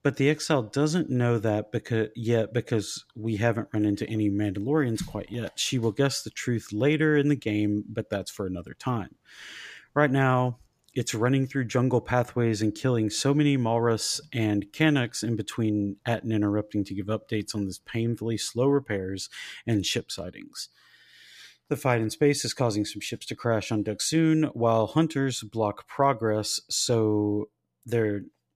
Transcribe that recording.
but the Exile doesn't know that because, yet yeah, because we haven't run into any mandalorians quite yet she will guess the truth later in the game but that's for another time right now it's running through jungle pathways and killing so many marus and Canucks in between at and interrupting to give updates on this painfully slow repairs and ship sightings. The fight in space is causing some ships to crash on Ducksoon, while hunters block progress, so they're